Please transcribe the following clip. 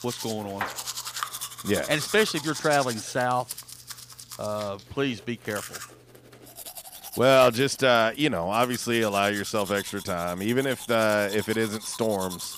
what's going on yeah and especially if you're traveling south uh, please be careful well just uh, you know obviously allow yourself extra time even if the if it isn't storms